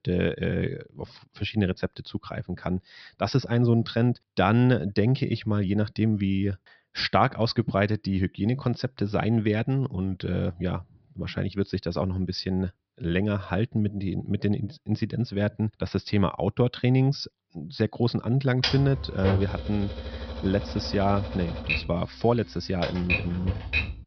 äh, auf verschiedene Rezepte zugreifen kann. Das ist ein so ein Trend. Dann denke ich mal, je nachdem, wie stark ausgebreitet die Hygienekonzepte sein werden. Und äh, ja, wahrscheinlich wird sich das auch noch ein bisschen länger halten mit den, mit den Inzidenzwerten, dass das Thema Outdoor-Trainings einen sehr großen Anklang findet. Äh, wir hatten letztes Jahr, nee, das war vorletztes Jahr im, im